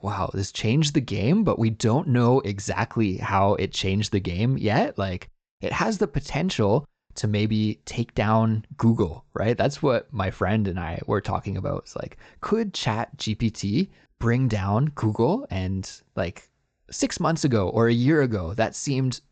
wow, this changed the game, but we don't know exactly how it changed the game yet. Like, it has the potential to maybe take down Google, right? That's what my friend and I were talking about. It's like, could Chat GPT bring down Google and like, Six months ago or a year ago, that seemed